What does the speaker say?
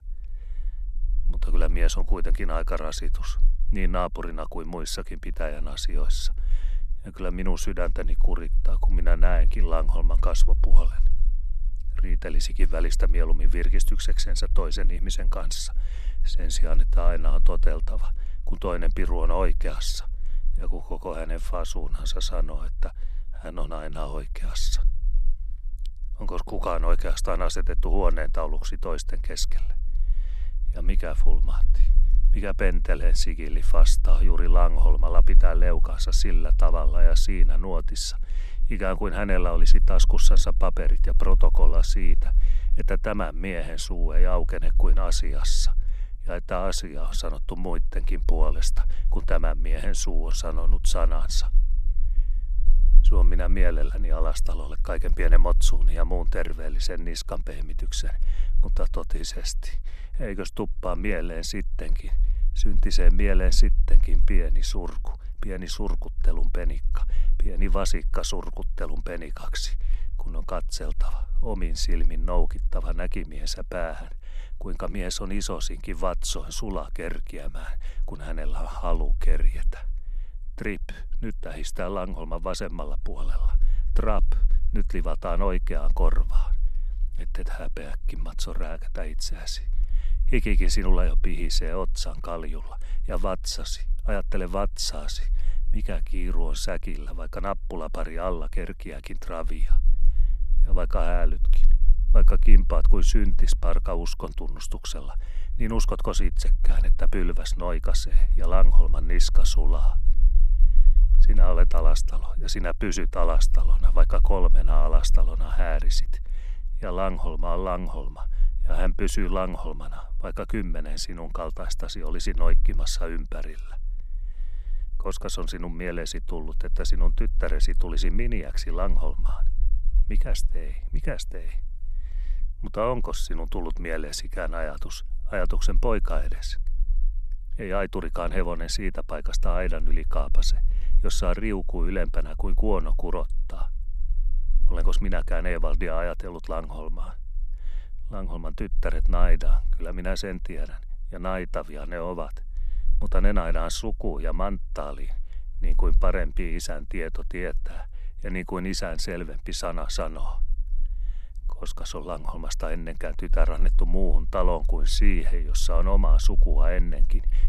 Mutta kyllä mies on kuitenkin aika rasitus, niin naapurina kuin muissakin pitäjän asioissa. Ja kyllä minun sydäntäni kurittaa, kun minä näenkin langholman kasvopuolen riitelisikin välistä mieluummin virkistykseksensä toisen ihmisen kanssa. Sen sijaan, että aina on toteltava, kun toinen piru on oikeassa. Ja kun koko hänen fasuunansa sanoo, että hän on aina oikeassa. Onko kukaan oikeastaan asetettu huoneen tauluksi toisten keskelle? Ja mikä fulmaattiin? mikä penteleen sigilli vastaa juuri langholmalla pitää leukansa sillä tavalla ja siinä nuotissa. Ikään kuin hänellä olisi taskussansa paperit ja protokolla siitä, että tämän miehen suu ei aukene kuin asiassa. Ja että asia on sanottu muidenkin puolesta, kun tämän miehen suu on sanonut sanansa. Suon minä mielelläni alastalolle kaiken pienen motsuun ja muun terveellisen niskan pehmityksen, mutta totisesti, eikös tuppaa mieleen sittenkin, syntiseen mieleen sittenkin pieni surku, pieni surkuttelun penikka, pieni vasikka surkuttelun penikaksi, kun on katseltava, omin silmin noukittava näkimiensä päähän, kuinka mies on isosinkin vatsoin sula kerkiämään, kun hänellä on halu kerjetä. Trip, nyt tähistää langholman vasemmalla puolella. Trap, nyt livataan oikeaan korvaan. Et et häpeäkin, matso rääkätä itseäsi. Hikikin sinulla jo pihisee otsan kaljulla. Ja vatsasi, ajattele vatsaasi. Mikä kiiru on säkillä, vaikka nappulapari alla kerkiäkin travia. Ja vaikka häälytkin, vaikka kimpaat kuin syntis parka uskon tunnustuksella, niin uskotko itsekään, että pylväs noikasee ja langholman niska sulaa sinä olet alastalo ja sinä pysyt alastalona, vaikka kolmena alastalona häärisit. Ja langholma on langholma ja hän pysyy langholmana, vaikka kymmenen sinun kaltaistasi olisi noikkimassa ympärillä. Koska on sinun mieleesi tullut, että sinun tyttäresi tulisi miniäksi langholmaan. Mikäs tei, mikäs tei? Mutta onko sinun tullut mieleesikään ajatus, ajatuksen poika edes, ei aiturikaan hevonen siitä paikasta aidan ylikaapase, jossa on riuku ylempänä kuin kuono kurottaa. Olenkos minäkään Evaldia ajatellut Langholmaa? Langholman tyttäret naida kyllä minä sen tiedän, ja naitavia ne ovat. Mutta ne naidaan suku ja manttaali, niin kuin parempi isän tieto tietää ja niin kuin isän selvempi sana sanoo. Koska se on langholmasta ennenkään tytär annettu muuhun taloon kuin siihen, jossa on omaa sukua ennenkin,